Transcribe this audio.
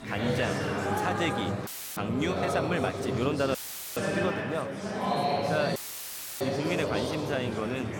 간장, 지 사재기, 방류, 해산물 맛집 이런 단어 뜨거든요. 그러니까 이제 국민의 관심사인 거는